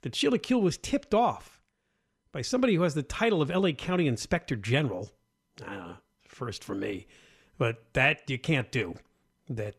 that sheila Kuehl was tipped off by somebody who has the title of la county inspector general uh, first for me but that you can't do